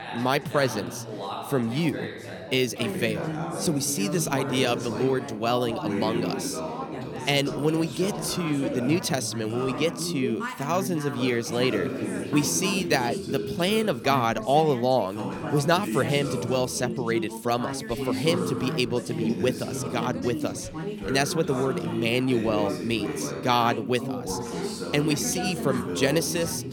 my presence from you, is a veil. So, we see this idea of the Lord dwelling among us. And when we get to the New Testament, when we get to thousands of years later, we see that the plan of God all along was not for him to dwell separated from us, but for him to be able to be with us, God with us. And that's what the word Emmanuel means, God with us. And we see from Genesis